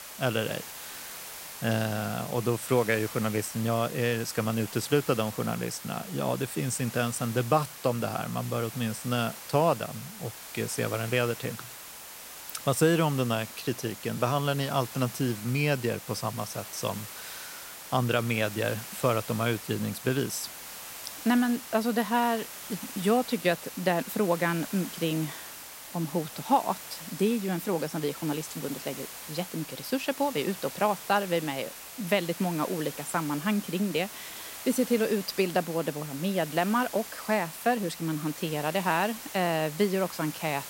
eller ej. Och då frågar jag ju journalisten, ja, ska man utesluta de journalisterna? Ja, det finns inte ens en debatt om det här. Man bör åtminstone ta den och se vad den leder till. Vad säger du om den här kritiken? Behandlar ni alternativmedier på samma sätt som andra medier för att de har utgivningsbevis? Nej, men alltså det här, jag tycker att den frågan kring om hot och hat. Det är ju en fråga som vi i Journalistförbundet lägger jättemycket resurser på. Vi är ute och pratar, vi är med i väldigt många olika sammanhang kring det. Vi ser till att utbilda både våra medlemmar och chefer, hur ska man hantera det här? Vi gör också